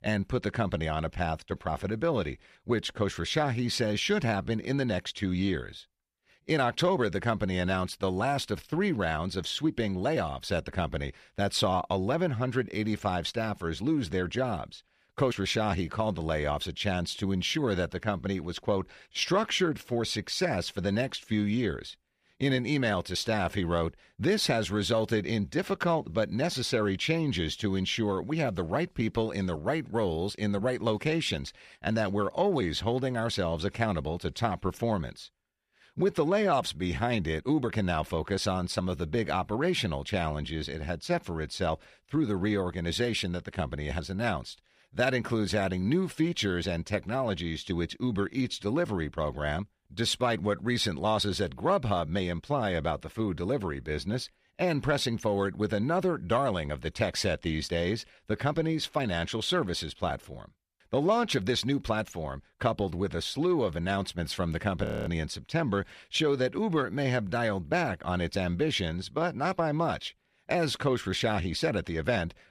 and put the company on a path to profitability, which Koshrashahi says should happen in the next two years in october the company announced the last of three rounds of sweeping layoffs at the company that saw 1185 staffers lose their jobs kosra shahi called the layoffs a chance to ensure that the company was quote structured for success for the next few years in an email to staff he wrote this has resulted in difficult but necessary changes to ensure we have the right people in the right roles in the right locations and that we're always holding ourselves accountable to top performance with the layoffs behind it, Uber can now focus on some of the big operational challenges it had set for itself through the reorganization that the company has announced. That includes adding new features and technologies to its Uber Eats delivery program, despite what recent losses at Grubhub may imply about the food delivery business, and pressing forward with another darling of the tech set these days, the company's financial services platform. The launch of this new platform, coupled with a slew of announcements from the company in September, show that Uber may have dialed back on its ambitions, but not by much. As Coach Rashahi said at the event,